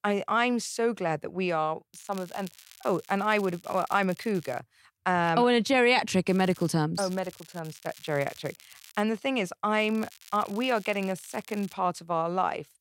i i'm so glad that we are some of and oh and i would well, i'm a cougar um, oh in a geriatric in medical terms oh medical terms geriatric and the thing is i'm uh, we are getting a second part of our life